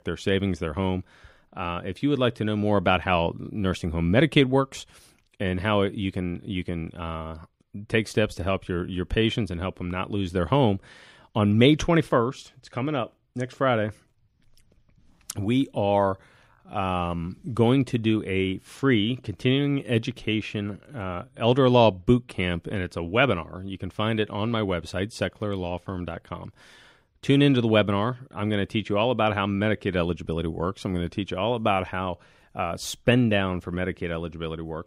their savings their home uh, if you would like to know more about how nursing home medicaid works and how you can you can uh, take steps to help your, your patients and help them not lose their home on may 21st it's coming up next friday we are um, going to do a free continuing education uh, elder law boot camp, and it's a webinar. You can find it on my website, secklerlawfirm.com. Tune into the webinar. I'm going to teach you all about how Medicaid eligibility works. I'm going to teach you all about how uh, spend down for Medicaid eligibility